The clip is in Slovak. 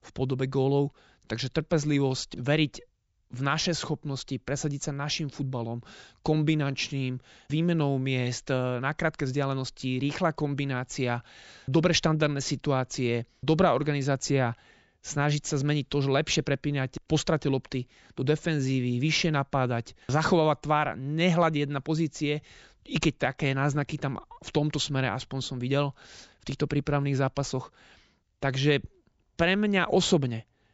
v podobe gólov. Takže trpezlivosť, veriť v naše schopnosti, presadiť sa našim futbalom, kombinačným, výmenou miest, na krátke vzdialenosti, rýchla kombinácia, dobre štandardné situácie, dobrá organizácia snažiť sa zmeniť to, že lepšie prepínať, postrate lopty do defenzívy, vyššie napádať, zachovávať tvár, nehľadieť na pozície, i keď také náznaky tam v tomto smere aspoň som videl v týchto prípravných zápasoch. Takže pre mňa osobne